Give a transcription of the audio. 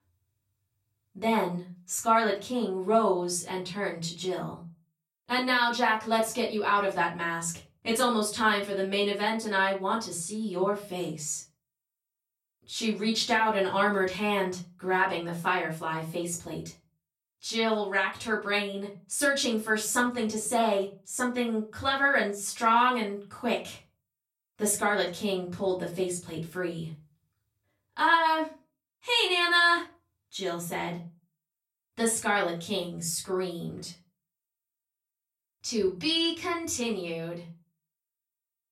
then Scarlet King rose and turned to Jill, and now, Jack, let's get you out of that mask. It's almost time for the main event, and I want to see your face. She reached out an armored hand, grabbing the Firefly faceplate. Jill racked her brain, searching for something to say, something clever and strong and quick. The Scarlet King pulled the faceplate free. Uh, hey, Nana, Jill said. The Scarlet King screamed. To be continued.